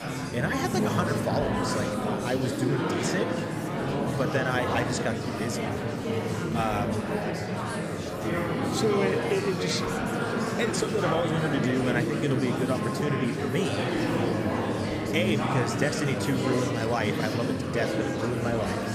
And I had like hundred followers. Like I-, I was doing decent. But then I I just got too busy. Um, so it, it it just it's something that I've always wanted to do, and I think it'll be a good opportunity for me. A because Destiny 2 ruined my life. I love it to death, but it ruined my life